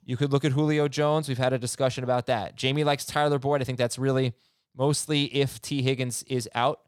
you could look at julio jones we've had a discussion about that jamie likes tyler boyd i think that's really mostly if t higgins is out